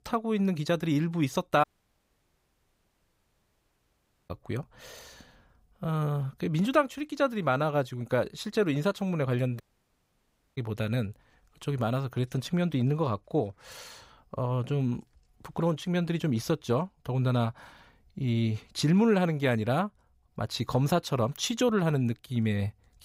있는 기자들이 일부 있었다. 같고요. 어, 민주당 출입 기자들이 많아가지고, 그러니까 실제로 인사청문회 관련된 한다기보다는. 쪽이 많아서 그랬던 측면도 있는 것 같고, 어좀 부끄러운 측면들이 좀 있었죠. 더군다나 이 질문을 하는 게 아니라 마치 검사처럼 취조를 하는 느낌의